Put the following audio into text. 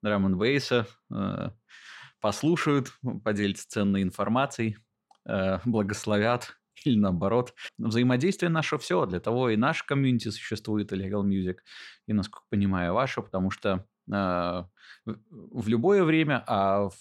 драм н э, послушают, поделятся ценной информацией, э, благословят или наоборот. Взаимодействие наше все. Для того и наша комьюнити существует, и легал music и, насколько понимаю, ваша, потому что в любое время, а в